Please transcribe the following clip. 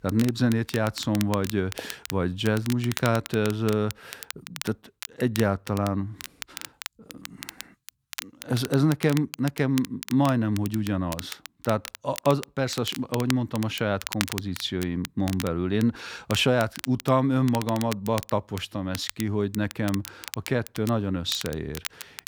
Tehát népzenét játszom, vagy, vagy jazz muzsikát, ez, tehát egyáltalán... Ez, ez, nekem, nekem majdnem, hogy ugyanaz. Tehát az, persze, ahogy mondtam, a saját kompozícióimon belül. Én a saját utam önmagamatba tapostam ezt ki, hogy nekem a kettő nagyon összeér.